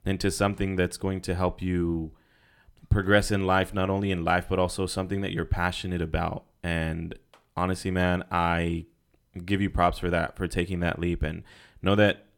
into something that's going to help you progress in life not only in life but also something that you're passionate about. And honestly man, I give you props for that for taking that leap and Know that